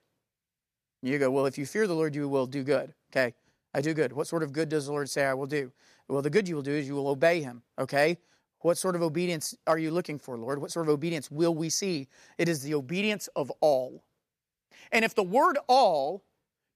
You go, Well, if you fear the Lord, you will do good. Okay, I do good. What sort of good does the Lord say I will do? Well, the good you will do is you will obey him. Okay, what sort of obedience are you looking for, Lord? What sort of obedience will we see? It is the obedience of all. And if the word all